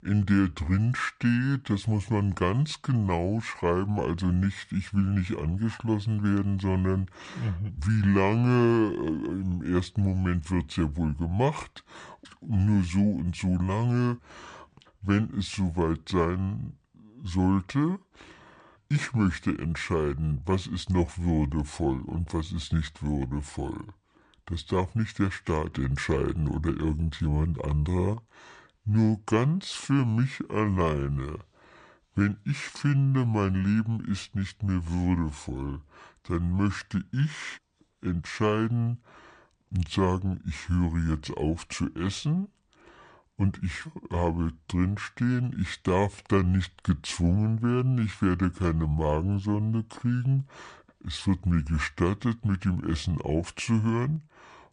in der drin steht, das muss man ganz genau schreiben, also nicht ich will nicht angeschlossen werden, sondern mhm. wie lange im ersten Moment wird sehr ja wohl gemacht, nur so und so lange, wenn es soweit sein sollte. Ich möchte entscheiden, was ist noch würdevoll und was ist nicht würdevoll. Das darf nicht der Staat entscheiden oder irgendjemand anderer. Nur ganz für mich alleine. Wenn ich finde, mein Leben ist nicht mehr würdevoll, dann möchte ich entscheiden und sagen, ich höre jetzt auf zu essen. Und ich habe drinstehen, ich darf dann nicht gezwungen werden, ich werde keine Magensonde kriegen. Es wird mir gestattet, mit dem Essen aufzuhören.